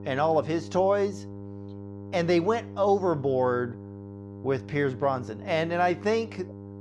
and all of his toys and they went overboard with Piers Bronson? And and I think